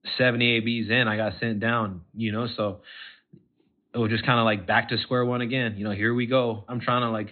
70 B's in. I got sent down, you know, so it was just kind of like back to square one again. You know, here we go. I'm trying to